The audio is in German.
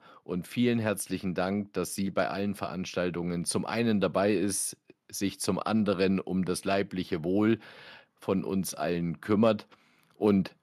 und vielen herzlichen Dank, dass sie bei allen Veranstaltungen zum einen dabei ist, sich zum anderen um das leibliche Wohl von uns allen kümmert. Und